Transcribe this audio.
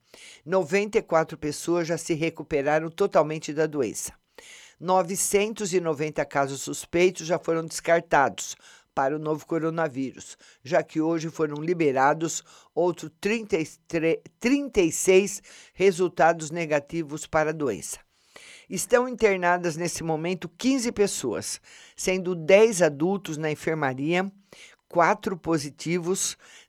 94 pessoas já se recuperaram totalmente da doença. 990 casos suspeitos já foram descartados para o novo coronavírus, já que hoje foram liberados outros 36 resultados negativos para a doença. Estão internadas nesse momento 15 pessoas, sendo 10 adultos na enfermaria, quatro positivos,